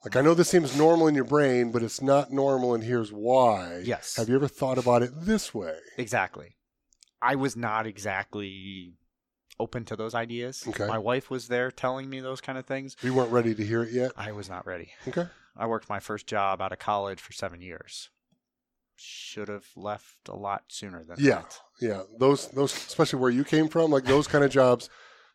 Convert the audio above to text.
Like I know this seems normal in your brain, but it's not normal and here's why. Yes. Have you ever thought about it this way? Exactly. I was not exactly open to those ideas. Okay. My wife was there telling me those kind of things. We weren't ready to hear it yet. I was not ready. Okay. I worked my first job out of college for 7 years. Should have left a lot sooner than yeah. that. Yeah. Yeah. Those those especially where you came from like those kind of jobs